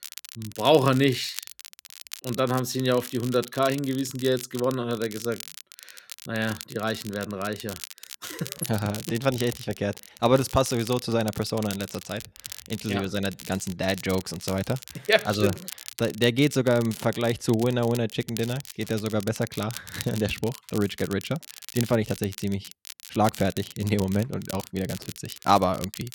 braucht er nicht. Und dann haben sie ihn ja auf die 100k hingewiesen, die er jetzt gewonnen hat, er hat er gesagt: Naja, die Reichen werden reicher. ja, den fand ich echt nicht verkehrt. Aber das passt sowieso zu seiner Persona in letzter Zeit. Inklusive ja. seiner ganzen Dad-Jokes und so weiter. Ja, also, der, der geht sogar im Vergleich zu Winner, Winner, Chicken Dinner, geht der sogar besser klar. der Spruch: The Rich Get Richer. Den fand ich tatsächlich ziemlich schlagfertig in dem Moment und auch wieder ganz witzig. Aber irgendwie